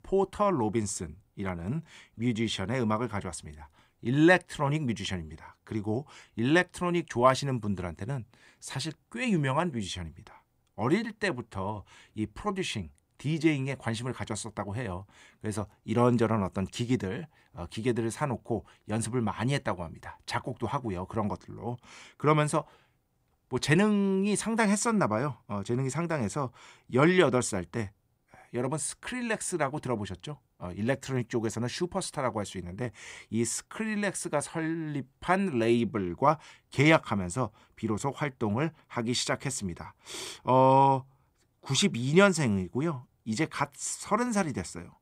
포터 로빈슨. 이라는 뮤지션의 음악을 가져왔습니다. 일렉트로닉 뮤지션입니다. 그리고 일렉트로닉 좋아하시는 분들한테는 사실 꽤 유명한 뮤지션입니다. 어릴 때부터 이 프로듀싱, 디제잉에 관심을 가졌었다고 해요. 그래서 이런저런 어떤 기기들, 기계들을 사놓고 연습을 많이 했다고 합니다. 작곡도 하고요, 그런 것들로. 그러면서 뭐 재능이 상당했었나 봐요. 어, 재능이 상당해서 18살 때 여러분 스크릴렉스라고 들어보셨죠? 어, 일렉트로닉 쪽에서는 슈퍼스타라고 할수 있는데 이 스크릴렉스가 설립한 레이블과 계약하면서 비로소 활동을 하기 시작했습니다. 어~ 92년생이고요. 이제 갓 30살이 됐어요.